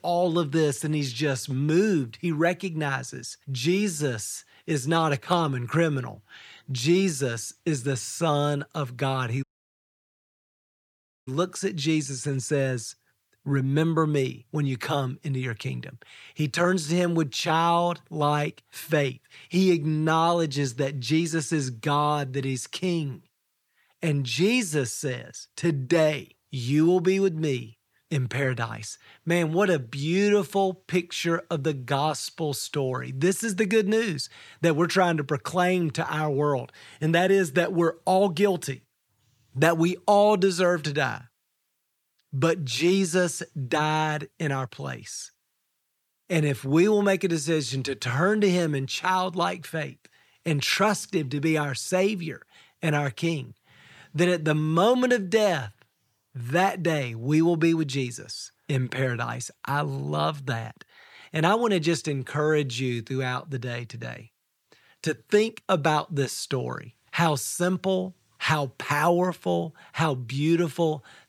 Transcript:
all of this and he's just moved. He recognizes Jesus is not a common criminal. Jesus is the Son of God. He looks at Jesus and says, Remember me when you come into your kingdom. He turns to him with childlike faith. He acknowledges that Jesus is God, that he's King. And Jesus says, Today you will be with me. In paradise. Man, what a beautiful picture of the gospel story. This is the good news that we're trying to proclaim to our world. And that is that we're all guilty, that we all deserve to die. But Jesus died in our place. And if we will make a decision to turn to Him in childlike faith and trust Him to be our Savior and our King, then at the moment of death, That day, we will be with Jesus in paradise. I love that. And I want to just encourage you throughout the day today to think about this story how simple, how powerful, how beautiful